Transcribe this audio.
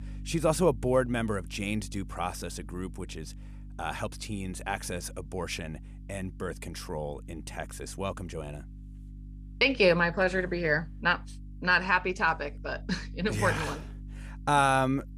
She's also a board member of Jane's Due Process, a group which is uh, Helps teens access abortion and birth control in Texas. Welcome, Joanna. Thank you. My pleasure to be here. Not not happy topic, but an yeah. important one. Um,